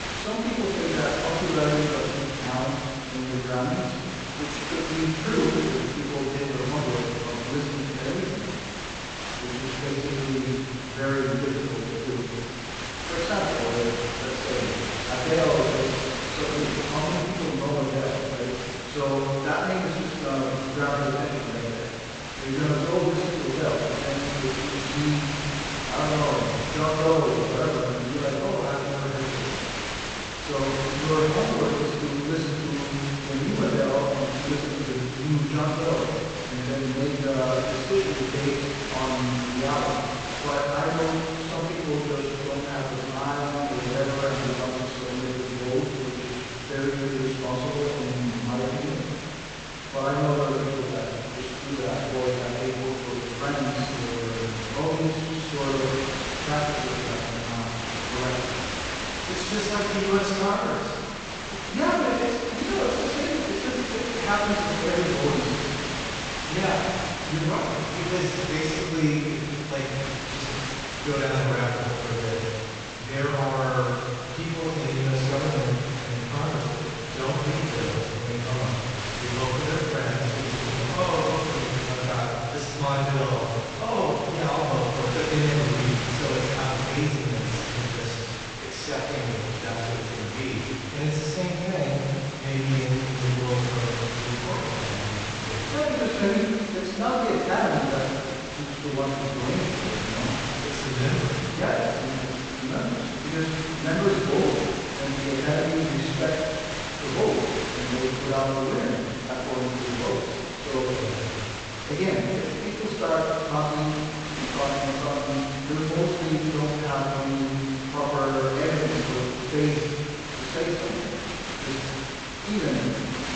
some people say that popularity doesn't count in the Grammys, which could be true if people did their homework of listening to everything, which is basically very difficult to do. For example, if, let's say, Adele gets submitted, how many people know Adele, right? So that name is just going to grab your attention right there. So you're going to go listen to Adele. But then if you see, I don't know John Doe whatever and you're like oh I've never heard this way. So your homework is to listen to the new Adele and to listen to the new John Doe and then make a decision based on reality. But I know some people just don't have the time or whatever and they want to submit their vote which is very irresponsible in my opinion. But I know there are people that just do that, or that they vote for their friends, or all these sort of practices that are not correct. It's just like the US Congress. yeah, but it's, you know, it's the same. It's just, it happens on every voting system. Yeah, you're right. Because basically, if it, like, just to go down that rabbit hole for a bit, there are people in the US government and Congress that don't read bills when they come up. They vote for their friends because, you know, oh, vote for me because I've got this is my bill. Oh, yeah, I'll vote for it. But they never read it. So it's out of laziness and just accepting that that's what it's going to be. And it's the same thing, maybe, in, in the world of the recording academy. Is it? Yeah, because I mean, it's not the academy that's who's the one to blame for, you know? It's the members. Yeah, it's the, it's the members because members vote and the academy respects the vote and they put out the winner according to the votes so yeah again if people start talking and talking and talking they're mostly don't have any proper evidence or base to say something because even